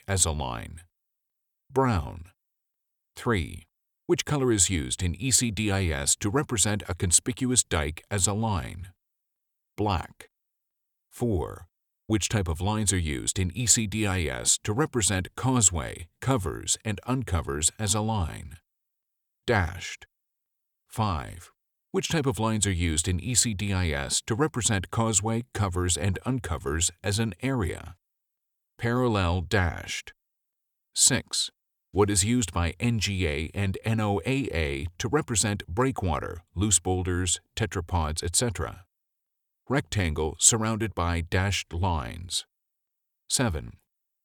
as a line? Brown. 3. Which color is used in ECDIS to represent a conspicuous dike as a line? Black. 4. Which type of lines are used in ECDIS to represent causeway, covers, and uncovers as a line? Dashed. 5. Which type of lines are used in ECDIS to represent causeway, covers, and uncovers as an area? Parallel dashed. 6. What is used by NGA and NOAA to represent breakwater, loose boulders, tetrapods, etc.? Rectangle surrounded by dashed lines. 7.